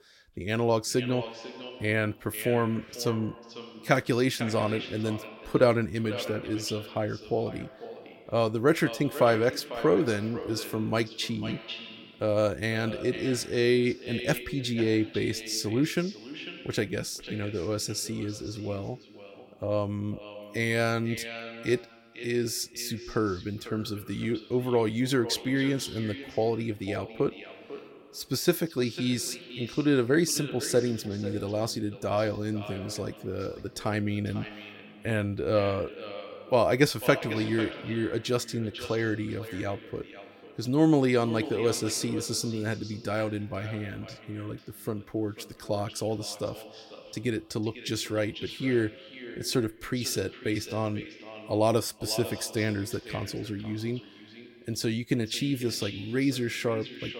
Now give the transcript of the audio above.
the analog signal, and perform some calculations on it and then put out an image that is of higher quality uh, the retro tink 5x pro then is from mike chi uh, and it is a an fpga based solution which i guess you know the ossc is as well um, and it is superb in terms of the u- overall user experience and the quality of the output Specifically, he's included a very simple settings menu that allows you to dial in things like the, the timing and, and uh, well, I guess effectively you're you're adjusting the clarity of the output because normally on like the OSSC, this is something that had to be dialed in by hand, you know, like the front porch, the clocks, all the stuff to get it to look just right. But here it's sort of preset based on a lot of specific standards that consoles are using. And so you can achieve this like razor sharp, like